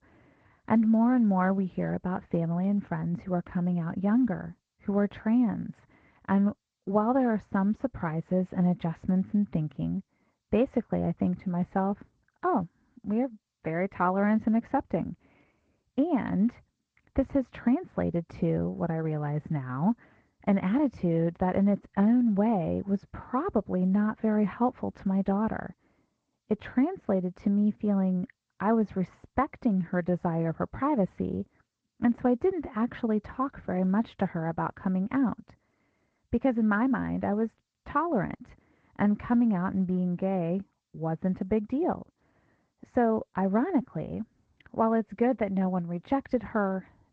And more and more we hear about family and friends who are coming out younger, who are trans. And while there are some surprises and adjustments in thinking, basically I think to myself, oh, we are very tolerant and accepting. And this has translated to what I realize now. An attitude that, in its own way, was probably not very helpful to my daughter. It translated to me feeling I was respecting her desire for privacy, and so I didn't actually talk very much to her about coming out. Because, in my mind, I was tolerant, and coming out and being gay wasn't a big deal. So, ironically, while it's good that no one rejected her,